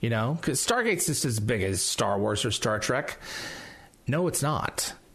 You know, because Stargate's just as big as Star Wars or Star Trek. No, it's not